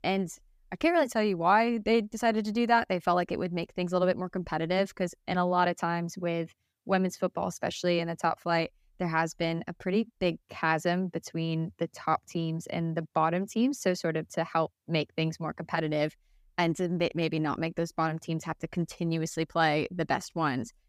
and I can't really tell you why they decided to do that. They felt like it would make things a little bit more competitive because, in a lot of times with women's football, especially in the top flight. There has been a pretty big chasm between the top teams and the bottom teams. So, sort of to help make things more competitive, and to may- maybe not make those bottom teams have to continuously play the best ones,